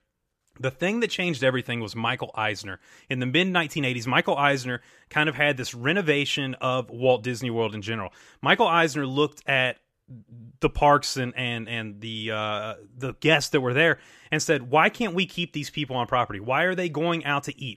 The thing that changed everything was Michael Eisner in the mid 1980s. Michael Eisner kind of had this renovation of Walt Disney World in general. Michael Eisner looked at the parks and and and the uh, the guests that were there and said, Why can't we keep these people on property? Why are they going out to